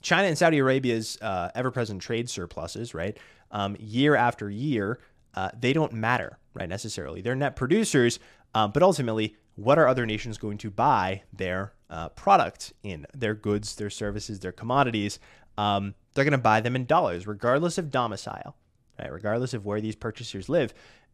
China and Saudi Arabia's uh, ever-present trade surpluses, right, um, year after year, uh, they don't matter, right, necessarily. They're net producers, uh, but ultimately, what are other nations going to buy there? Uh, product in their goods, their services, their commodities, um, they're going to buy them in dollars, regardless of domicile, right? regardless of where these purchasers live,